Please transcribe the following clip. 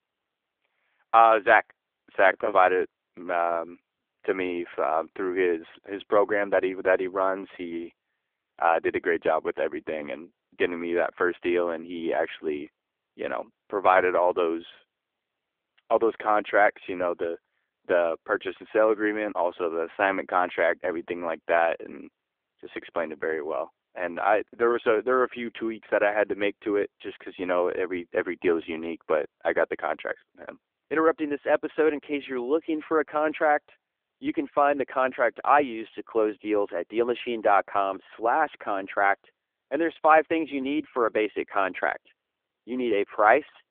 Uh, Zach Zach okay. provided um, to me uh, through his his program that he that he runs. He uh, did a great job with everything and getting me that first deal. And he actually, you know, provided all those. All those contracts, you know, the the purchase and sale agreement, also the assignment contract, everything like that, and just explained it very well. And I there was a there were a few tweaks that I had to make to it just because you know every every deal is unique, but I got the contracts from him. Interrupting this episode in case you're looking for a contract, you can find the contract I use to close deals at DealMachine.com/slash-contract. And there's five things you need for a basic contract. You need a price,